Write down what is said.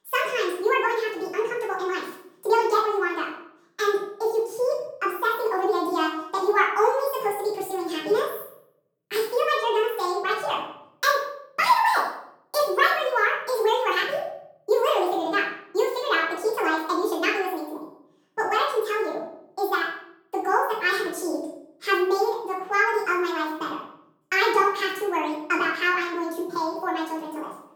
Sometimes you are going to have to be uncomfortable in life to be able to get where you want to go. And if you keep obsessing over the idea that you are only supposed to be pursuing happiness, I feel like you're going to stay right here. And by the way, if right where you are is where you are happy, you've literally figured it out. You have figured out the key to life, and you should not be listening to me. But what I can tell you is that the goals that I have achieved have made the quality of my life better. I don't have to worry about how I am going to pay for my children to live.